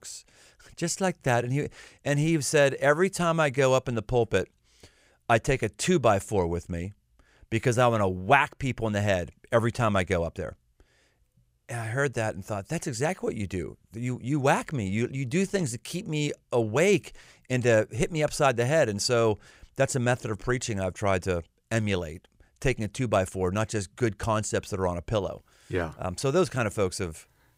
just like that. And he and he' said, every time I go up in the pulpit, I take a two by four with me because I want to whack people in the head every time I go up there. And I heard that and thought, that's exactly what you do. You you whack me. You you do things to keep me awake and to hit me upside the head. And so that's a method of preaching I've tried to emulate. Taking a two by four, not just good concepts that are on a pillow. Yeah. Um, so those kind of folks have